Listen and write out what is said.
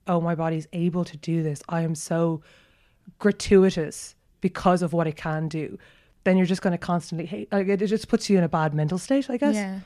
oh, my body's able to do this, I am so gratuitous because of what it can do, then you're just going to constantly hate. Like, it just puts you in a bad mental state, I guess. Yeah